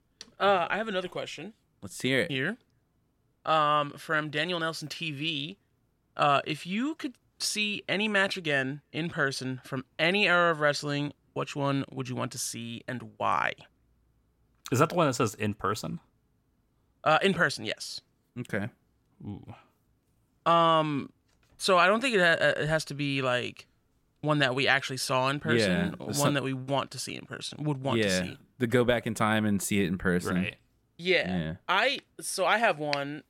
uh i have another question let's hear it here um from daniel nelson tv uh if you could See any match again in person from any era of wrestling, which one would you want to see and why? Is that the one that says in person? Uh, in person, yes. Okay, Ooh. um, so I don't think it, ha- it has to be like one that we actually saw in person, yeah, su- one that we want to see in person, would want yeah, to see the go back in time and see it in person, right. yeah. yeah, I so I have one,